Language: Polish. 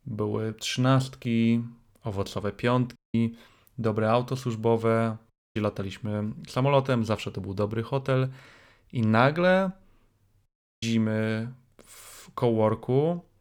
Były trzynastki, owocowe piątki, dobre auto służbowe. Wszędzie lataliśmy samolotem, zawsze to był dobry hotel. I nagle siedzimy w kołorku.